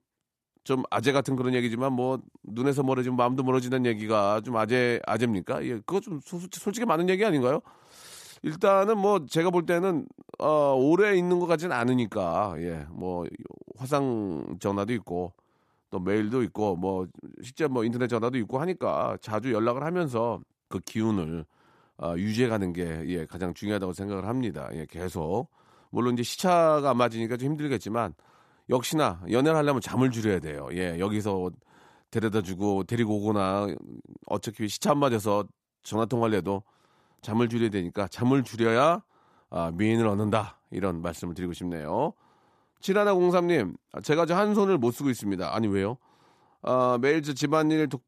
좀 아재 같은 그런 얘기지만, 뭐, 눈에서 멀어지면, 마음도 멀어지는 얘기가 좀 아재, 아재입니까? 예, 그거 좀 소, 솔직히 많은 얘기 아닌가요? 일단은 뭐, 제가 볼 때는, 어, 오래 있는 것 같진 않으니까, 예, 뭐, 화상 전화도 있고, 또 메일도 있고, 뭐, 실제 뭐, 인터넷 전화도 있고 하니까, 자주 연락을 하면서 그 기운을, 어, 유지해가는 게, 예, 가장 중요하다고 생각을 합니다. 예, 계속. 물론 이제 시차가 맞으니까 좀 힘들겠지만, 역시나, 연애를 하려면 잠을 줄여야 돼요. 예, 여기서 데려다 주고, 데리고 오거나, 어차피 시차 안 맞아서 전화통화를 해도 잠을 줄여야 되니까, 잠을 줄여야, 아, 미인을 얻는다. 이런 말씀을 드리고 싶네요. 7 1공3님 제가 한 손을 못 쓰고 있습니다. 아니, 왜요? 아, 매일 집안일